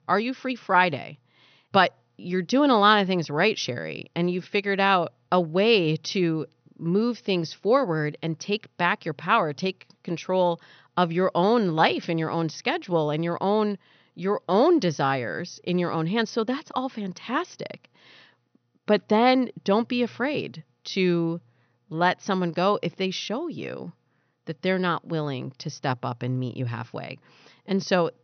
are you free friday but you're doing a lot of things right sherry and you've figured out a way to move things forward and take back your power take control of your own life and your own schedule and your own your own desires in your own hands so that's all fantastic but then don't be afraid to let someone go if they show you that they're not willing to step up and meet you halfway and so